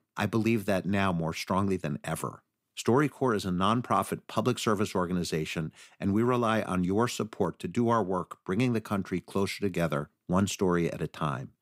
i believe that now more strongly than ever StoryCorps is a nonprofit public service organization, and we rely on your support to do our work bringing the country closer together, one story at a time.